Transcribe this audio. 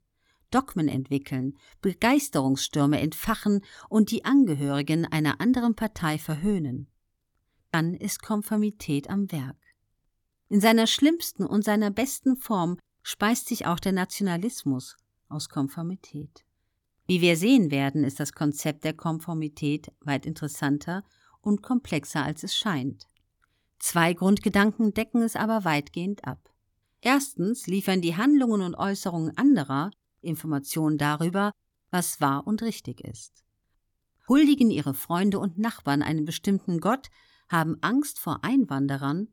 Dogmen entwickeln, Begeisterungsstürme entfachen und die Angehörigen einer anderen Partei verhöhnen, dann ist Konformität am Werk. In seiner schlimmsten und seiner besten Form speist sich auch der Nationalismus aus Konformität. Wie wir sehen werden, ist das Konzept der Konformität weit interessanter und komplexer, als es scheint. Zwei Grundgedanken decken es aber weitgehend ab. Erstens liefern die Handlungen und Äußerungen anderer Informationen darüber, was wahr und richtig ist. Huldigen ihre Freunde und Nachbarn einen bestimmten Gott, haben Angst vor Einwanderern,